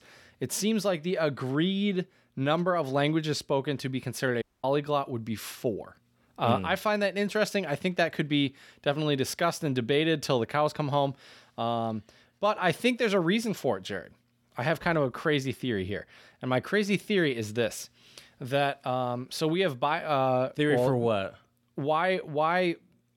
it seems like the agreed number of languages spoken to be considered a polyglot would be four mm. uh, i find that interesting i think that could be definitely discussed and debated till the cows come home um, but i think there's a reason for it jared i have kind of a crazy theory here and my crazy theory is this that um, so we have bi- uh, theory or- for what why, why